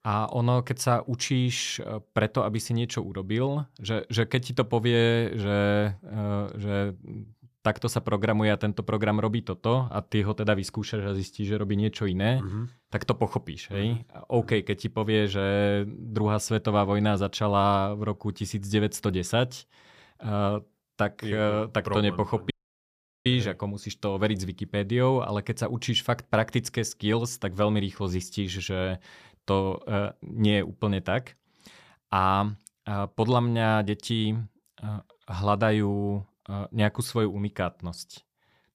a ono, keď sa učíš preto, aby si niečo urobil, že, že keď ti to povie, že, že Takto sa programuje a tento program robí toto a ty ho teda vyskúšaš a zistíš, že robí niečo iné. Uh-huh. Tak to pochopíš. Hej? Uh-huh. OK, keď ti povie, že druhá svetová vojna začala v roku 1910, uh, tak, to, uh, tak problem, to nepochopíš, hej. ako musíš to overiť s Wikipédiou, ale keď sa učíš fakt praktické skills, tak veľmi rýchlo zistíš, že to uh, nie je úplne tak. A uh, podľa mňa deti uh, hľadajú uh, nejakú svoju unikátnosť.